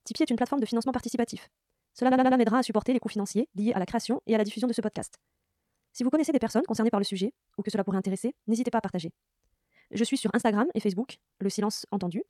Tipeee est une plateforme de financement participatif. Cela m'aidera à supporter les coûts financiers liés à la création et à la diffusion de ce podcast. Si vous connaissez des personnes concernées par le sujet ou que cela pourrait intéresser, N'hésitez pas à partager. Je suis sur Instagram et Facebook, le silence entendu,